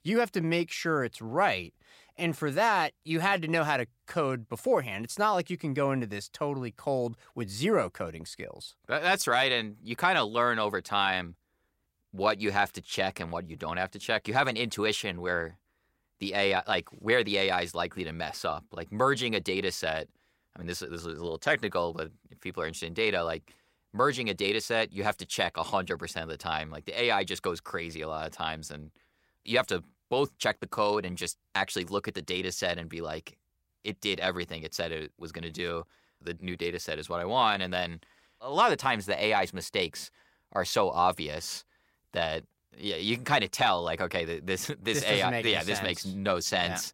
You have to make sure it's right, and for that, you had to know how to code beforehand. It's not like you can go into this totally cold with zero coding skills. That's right, and you kind of learn over time what you have to check and what you don't have to check. You have an intuition where the AI, like where the AI is likely to mess up, like merging a data set. I mean, this this is a little technical, but if people are interested in data, like. Merging a data set, you have to check 100% of the time. Like the AI just goes crazy a lot of times. And you have to both check the code and just actually look at the data set and be like, it did everything it said it was going to do. The new data set is what I want. And then a lot of the times the AI's mistakes are so obvious that yeah, you can kind of tell, like, okay, this, this, this AI, yeah, this sense. makes no sense